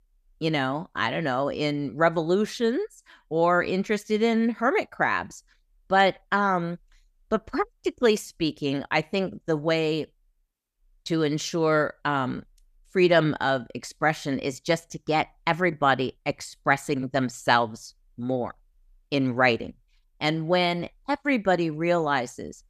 you know, I don't know, in revolutions or interested in hermit crabs. But um, but practically speaking, I think the way to ensure um, freedom of expression is just to get everybody expressing themselves more. In writing, and when everybody realizes